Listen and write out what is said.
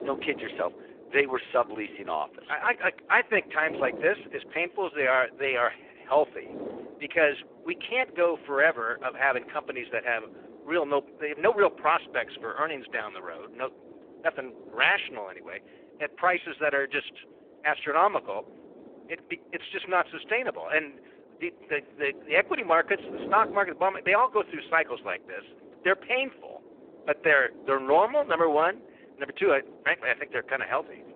don't kid yourself, they were subleasing office. Space. I, I, I think times like this, as painful as they are, they are healthy because we can't go forever of having companies that have real, no, they have no real prospects for earnings down the road, no, nothing rational anyway, at prices that are just astronomical. It, it's just not sustainable. And the, mm-hmm. the, the, the equity markets, the stock market, the bottom, they all go through cycles like this. They're painful. But they're, they're normal, number one. Number two, I, frankly, I think they're kind of healthy.